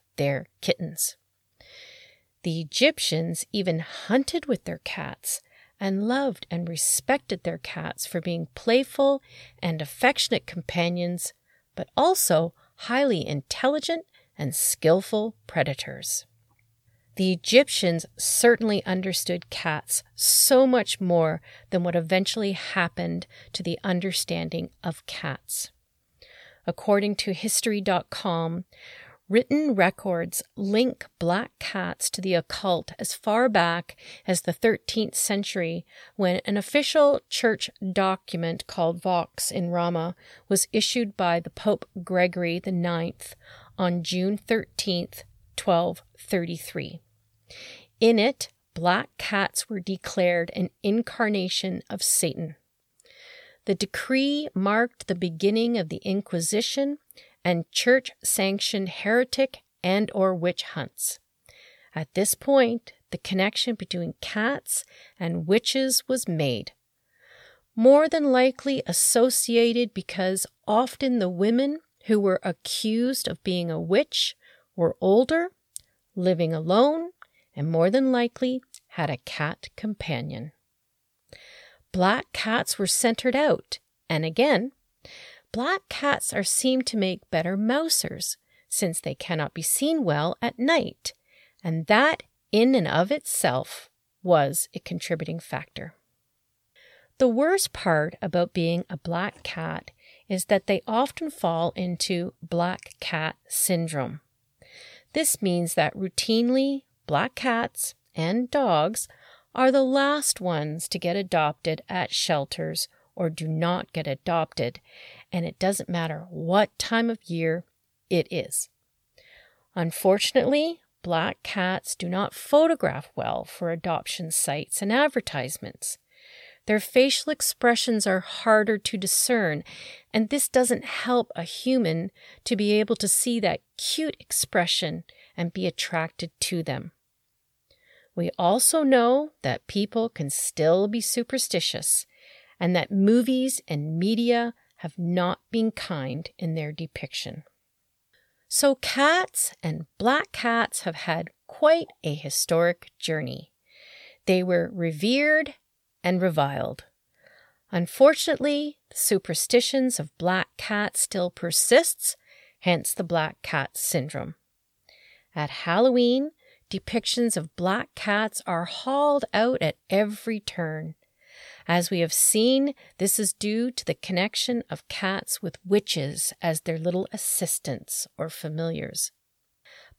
their kittens. The Egyptians even hunted with their cats. And loved and respected their cats for being playful and affectionate companions, but also highly intelligent and skillful predators. The Egyptians certainly understood cats so much more than what eventually happened to the understanding of cats. According to History.com, Written records link black cats to the occult as far back as the 13th century when an official church document called Vox in Rama was issued by the Pope Gregory IX on June 13, 1233. In it, black cats were declared an incarnation of Satan. The decree marked the beginning of the Inquisition and church sanctioned heretic and or witch hunts. At this point the connection between cats and witches was made. More than likely associated because often the women who were accused of being a witch were older, living alone, and more than likely had a cat companion. Black cats were centered out, and again Black cats are seen to make better mousers since they cannot be seen well at night, and that in and of itself was a contributing factor. The worst part about being a black cat is that they often fall into black cat syndrome. This means that routinely, black cats and dogs are the last ones to get adopted at shelters or do not get adopted. And it doesn't matter what time of year it is. Unfortunately, black cats do not photograph well for adoption sites and advertisements. Their facial expressions are harder to discern, and this doesn't help a human to be able to see that cute expression and be attracted to them. We also know that people can still be superstitious, and that movies and media. Have not been kind in their depiction, so cats and black cats have had quite a historic journey. They were revered and reviled. Unfortunately, the superstitions of black cats still persists; hence, the black cat syndrome. At Halloween, depictions of black cats are hauled out at every turn. As we have seen, this is due to the connection of cats with witches as their little assistants or familiars.